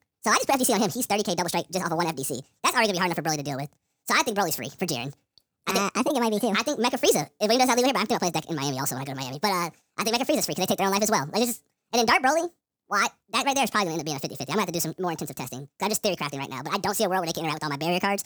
so I just put FDC on him. He's 30k double strike just off of one FDC. That's already gonna be hard enough for Broly to deal with. So I think Broly's free for Jiren. I, I think I think it might be too. I think Mecha Frieza. If William does it's not legal here, but I'm thinking about playing this deck in Miami also when I go to Miami. But. uh I think Freeze is free cuz they take their own life as well. Like just and then Dart Broly, what? Well, I... That right there is probably going to end up being a 50/50. I'm going to have to do some more intensive testing cuz I'm just theory crafting right now, but I don't see a world where they can interact with all my barrier cards.